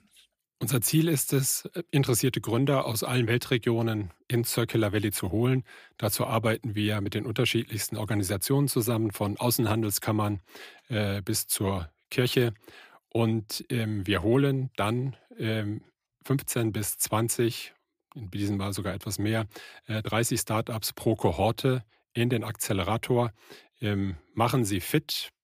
Unser Ziel ist es, interessierte Gründer aus allen Weltregionen in Circular Valley zu holen. Dazu arbeiten wir mit den unterschiedlichsten Organisationen zusammen, von Außenhandelskammern äh, bis zur Kirche. Und ähm, wir holen dann äh, 15 bis 20, in diesem Fall sogar etwas mehr, äh, 30 Startups pro Kohorte. In den Akkelerator machen Sie fit